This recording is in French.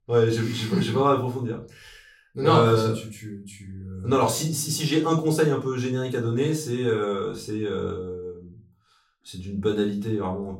j'ai, j'ai, j'ai pas, j'ai pas le droit d'approfondir. Non, non, euh... plus, tu, tu, tu, euh... non, alors, si, si, si j'ai un conseil un peu générique à donner, c'est, euh, c'est, euh, c'est d'une banalité vraiment